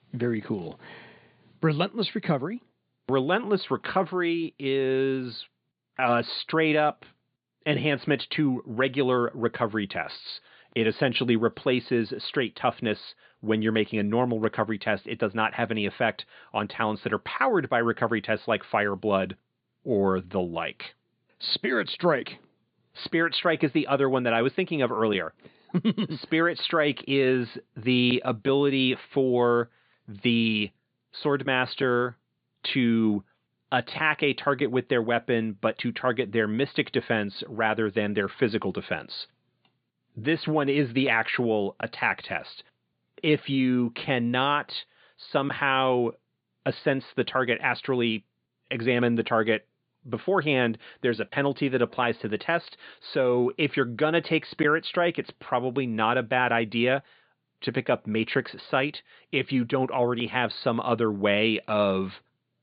very cool relentless recovery relentless recovery is a straight up enhancement to regular recovery tests it essentially replaces straight toughness when you're making a normal recovery test. It does not have any effect on talents that are powered by recovery tests like fireblood or the like. Spirit strike. Spirit strike is the other one that I was thinking of earlier. Spirit strike is the ability for the swordmaster to attack a target with their weapon but to target their mystic defense rather than their physical defense. This one is the actual attack test. If you cannot somehow sense the target astrally, examine the target beforehand, there's a penalty that applies to the test. So if you're gonna take Spirit Strike, it's probably not a bad idea to pick up Matrix Sight if you don't already have some other way of